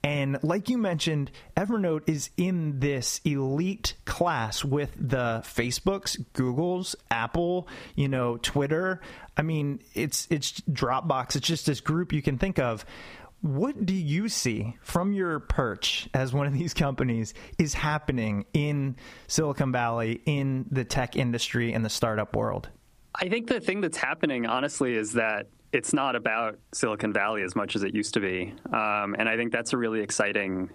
and like you mentioned Evernote is in this elite class with the Facebooks Googles Apple you know Twitter I mean it's it's Dropbox it's just this group you can think of what do you see from your perch as one of these companies is happening in silicon valley in the tech industry and the startup world i think the thing that's happening honestly is that it's not about silicon valley as much as it used to be um, and i think that's a really exciting